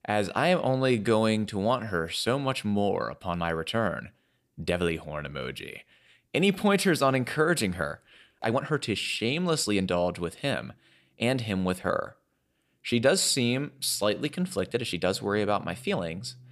as I am only going to want her so much more upon my return. Devilly Horn Emoji. Any pointers on encouraging her? I want her to shamelessly indulge with him and him with her. She does seem slightly conflicted as she does worry about my feelings.